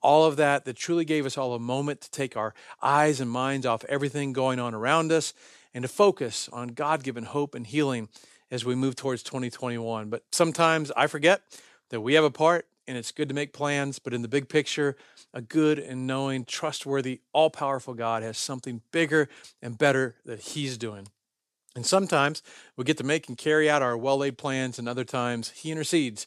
all of that that truly gave us all a moment to take our eyes and minds off everything going on around us and to focus on god-given hope and healing as we move towards 2021 but sometimes i forget that we have a part and it's good to make plans but in the big picture a good and knowing trustworthy all-powerful god has something bigger and better that he's doing and sometimes we get to make and carry out our well laid plans, and other times he intercedes